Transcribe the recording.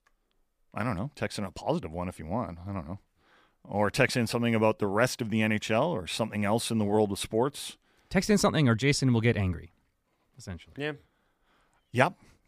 I don't know. Text in a positive one if you want. I don't know. Or text in something about the rest of the NHL or something else in the world of sports. Text in something or Jason will get angry, essentially. Yeah. Yep.